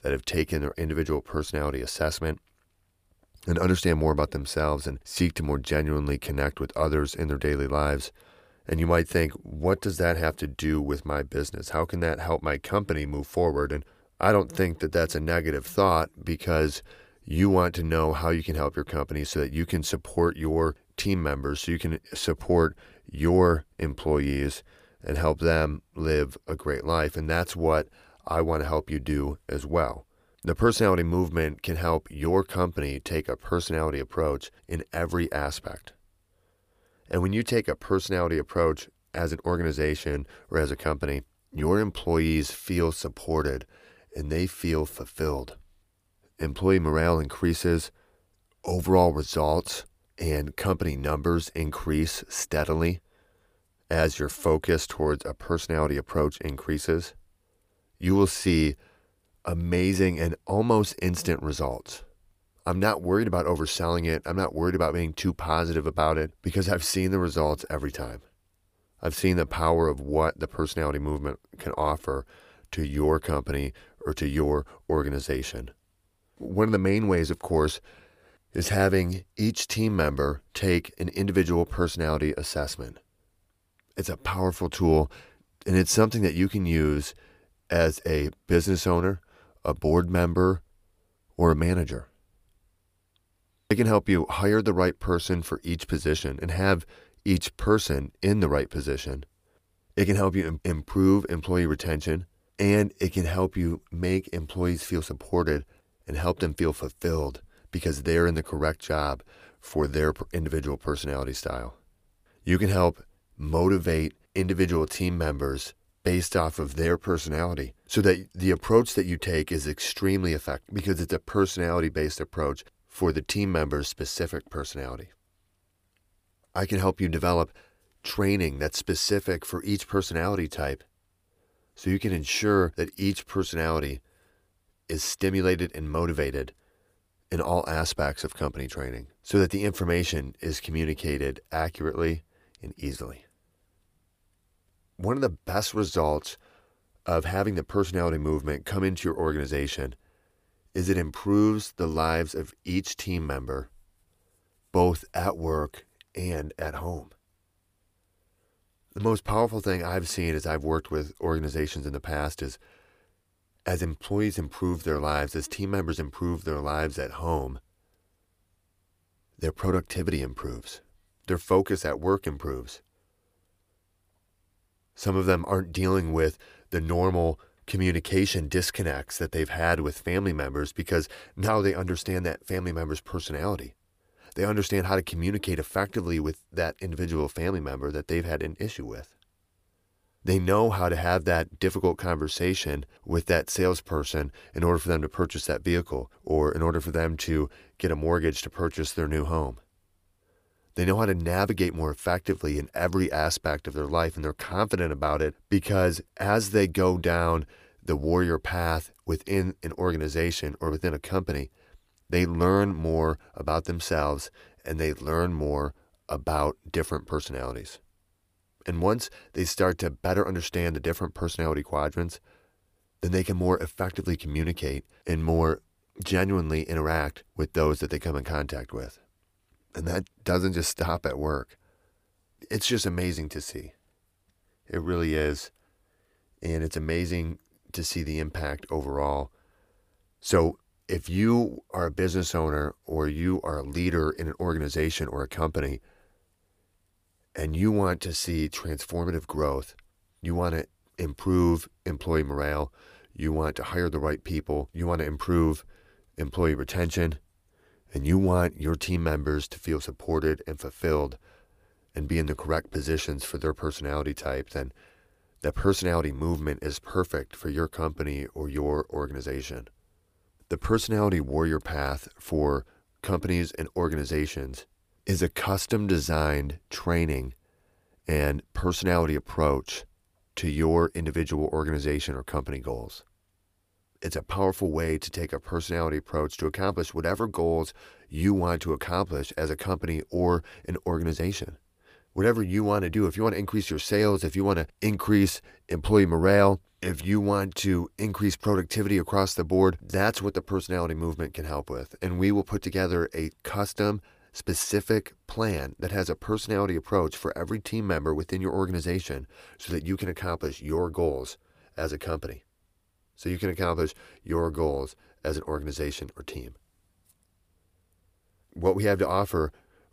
have taken their individual personality assessment and understand more about themselves and seek to more genuinely connect with others in their daily lives. And you might think, what does that have to do with my business? How can that help my company move forward? And I don't think that that's a negative thought because. You want to know how you can help your company so that you can support your team members, so you can support your employees and help them live a great life. And that's what I want to help you do as well. The personality movement can help your company take a personality approach in every aspect. And when you take a personality approach as an organization or as a company, your employees feel supported and they feel fulfilled. Employee morale increases, overall results and company numbers increase steadily as your focus towards a personality approach increases. You will see amazing and almost instant results. I'm not worried about overselling it. I'm not worried about being too positive about it because I've seen the results every time. I've seen the power of what the personality movement can offer to your company or to your organization. One of the main ways, of course, is having each team member take an individual personality assessment. It's a powerful tool and it's something that you can use as a business owner, a board member, or a manager. It can help you hire the right person for each position and have each person in the right position. It can help you improve employee retention and it can help you make employees feel supported. And help them feel fulfilled because they're in the correct job for their individual personality style. You can help motivate individual team members based off of their personality so that the approach that you take is extremely effective because it's a personality based approach for the team member's specific personality. I can help you develop training that's specific for each personality type so you can ensure that each personality. Is stimulated and motivated in all aspects of company training so that the information is communicated accurately and easily. One of the best results of having the personality movement come into your organization is it improves the lives of each team member, both at work and at home. The most powerful thing I've seen as I've worked with organizations in the past is. As employees improve their lives, as team members improve their lives at home, their productivity improves. Their focus at work improves. Some of them aren't dealing with the normal communication disconnects that they've had with family members because now they understand that family member's personality. They understand how to communicate effectively with that individual family member that they've had an issue with. They know how to have that difficult conversation with that salesperson in order for them to purchase that vehicle or in order for them to get a mortgage to purchase their new home. They know how to navigate more effectively in every aspect of their life and they're confident about it because as they go down the warrior path within an organization or within a company, they learn more about themselves and they learn more about different personalities. And once they start to better understand the different personality quadrants, then they can more effectively communicate and more genuinely interact with those that they come in contact with. And that doesn't just stop at work. It's just amazing to see. It really is. And it's amazing to see the impact overall. So if you are a business owner or you are a leader in an organization or a company, and you want to see transformative growth. You want to improve employee morale. You want to hire the right people. You want to improve employee retention. And you want your team members to feel supported and fulfilled and be in the correct positions for their personality type. Then that personality movement is perfect for your company or your organization. The personality warrior path for companies and organizations. Is a custom designed training and personality approach to your individual organization or company goals. It's a powerful way to take a personality approach to accomplish whatever goals you want to accomplish as a company or an organization. Whatever you want to do, if you want to increase your sales, if you want to increase employee morale, if you want to increase productivity across the board, that's what the personality movement can help with. And we will put together a custom. Specific plan that has a personality approach for every team member within your organization so that you can accomplish your goals as a company. So you can accomplish your goals as an organization or team. What we have to offer